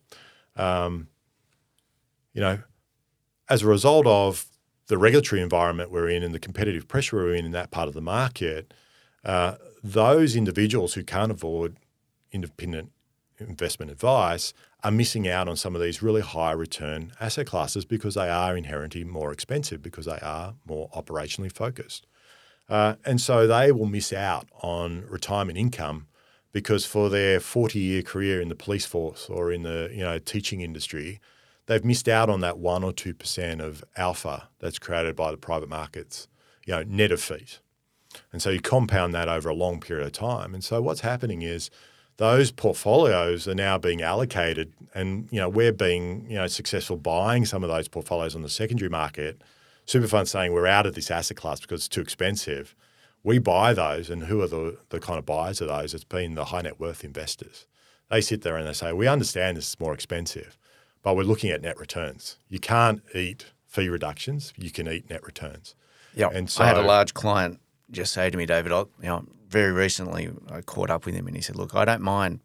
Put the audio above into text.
Um, you know, as a result of the regulatory environment we're in and the competitive pressure we're in in that part of the market, uh, those individuals who can't afford independent investment advice are missing out on some of these really high return asset classes because they are inherently more expensive because they are more operationally focused, uh, and so they will miss out on retirement income because for their forty-year career in the police force or in the you know teaching industry. They've missed out on that one or two percent of alpha that's created by the private market's, you know, net of fees. And so you compound that over a long period of time. And so what's happening is those portfolios are now being allocated and you know, we're being, you know, successful buying some of those portfolios on the secondary market. Superfund's saying we're out of this asset class because it's too expensive. We buy those, and who are the the kind of buyers of those? It's been the high net worth investors. They sit there and they say, we understand this is more expensive. But we're looking at net returns. You can't eat fee reductions. You can eat net returns. Yeah. So, I had a large client just say to me, David I'll, you know, very recently I caught up with him and he said, Look, I don't mind